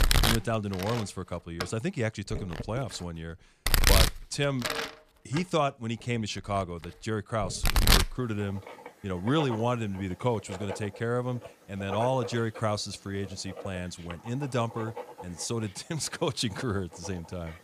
He went down to New Orleans for a couple of years. I think he actually took him to the playoffs one year. But Tim, he thought when he came to Chicago that Jerry Krause, who recruited him, you know, really wanted him to be the coach, was going to take care of him. And then all of Jerry Krause's free agency plans went in the dumper, and so did Tim's coaching career at the same time.